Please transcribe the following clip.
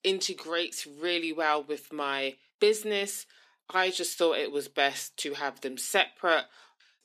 integrates really well with my business, I just thought it was best to have them separate.